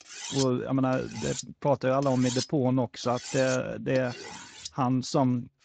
Och jag menar, det pratar ju alla om i depån också, att det är han som